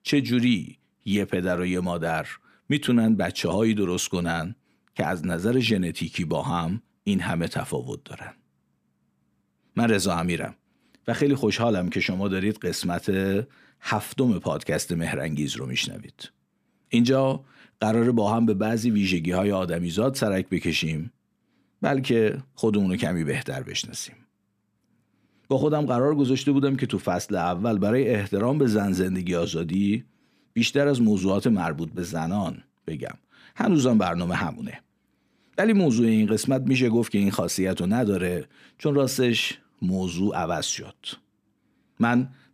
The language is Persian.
چه جوری یه پدر و یه مادر میتونن بچه هایی درست کنن که از نظر ژنتیکی با هم این همه تفاوت دارن. من رضا امیرم و خیلی خوشحالم که شما دارید قسمت هفتم پادکست مهرنگیز رو میشنوید. اینجا قرار با هم به بعضی ویژگی های آدمیزاد سرک بکشیم بلکه خودمون رو کمی بهتر بشناسیم. با خودم قرار گذاشته بودم که تو فصل اول برای احترام به زن زندگی آزادی بیشتر از موضوعات مربوط به زنان بگم هنوزم برنامه همونه ولی موضوع این قسمت میشه گفت که این خاصیت رو نداره چون راستش موضوع عوض شد من